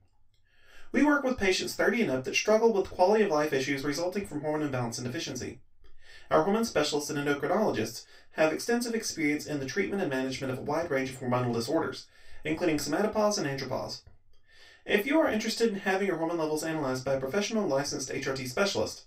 We work with patients 30 and up that struggle with quality of life issues resulting from hormone imbalance and deficiency. Our hormone specialists and endocrinologists have extensive experience in the treatment and management of a wide range of hormonal disorders, including somatopause and andropause. If you are interested in having your hormone levels analyzed by a professional, licensed HRT specialist,